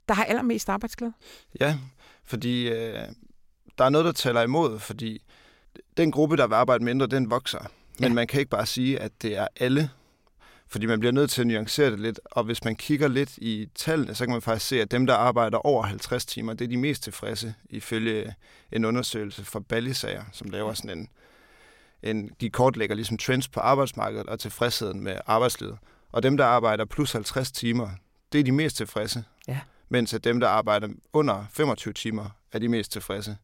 der har allermest arbejdsglæde. Ja, fordi øh, der er noget, der taler imod, fordi... Den gruppe, der vil arbejde mindre, den vokser. Men ja. man kan ikke bare sige, at det er alle, fordi man bliver nødt til at nuancere det lidt. Og hvis man kigger lidt i tallene, så kan man faktisk se, at dem, der arbejder over 50 timer, det er de mest tilfredse, ifølge en undersøgelse fra Ballisager, som laver sådan en. en de kortlægger ligesom trends på arbejdsmarkedet og tilfredsheden med arbejdslivet. Og dem, der arbejder plus 50 timer, det er de mest tilfredse. Ja. Mens at dem, der arbejder under 25 timer, er de mest tilfredse.